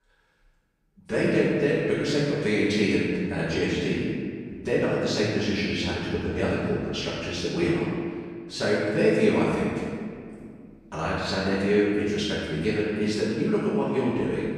They don't, they because they've got VAT and uh, GST, they're not in the same position as having to look at the other corporate structures that we are. So their view, I think, and I understand their view, it's respectfully given, is that you look at what you're doing,